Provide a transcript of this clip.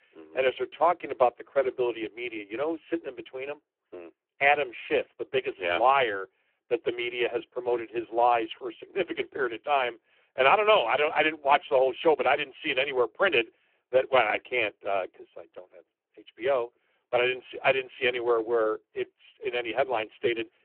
And as they are talking about the credibility of media, you know, sitting in between them, mm-hmm. Adam Schiff, the biggest yeah. liar that the media has promoted his lies for a significant period of time. And I don't know. I don't. I didn't watch the whole show, but I didn't see it anywhere printed. That well, I can't because uh, I don't have HBO. But I didn't see. I didn't see anywhere where it's in any headline stated.